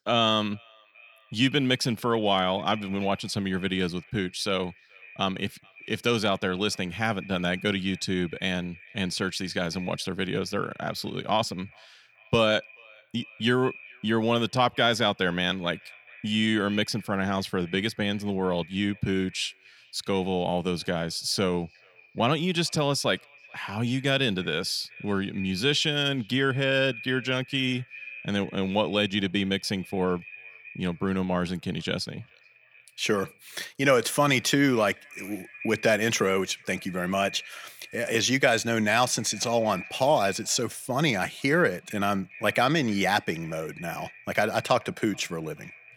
um, you've been mixing for a while. I've been watching some of your videos with pooch, so um if if those out there listening haven't done that, go to youtube and and search these guys and watch their videos. They're absolutely awesome, but y- you're you're one of the top guys out there, man, like you are mixing front of house for the biggest bands in the world, you pooch, Scoville, all those guys, so why don't you just tell us like? How you got into this? Were you musician, gearhead, gear junkie, and then, and what led you to be mixing for, you know, Bruno Mars and Kenny Chesney? Sure, you know it's funny too. Like with that intro, which thank you very much. As you guys know now, since it's all on pause, it's so funny I hear it and I'm like I'm in yapping mode now. Like I, I talk to Pooch for a living.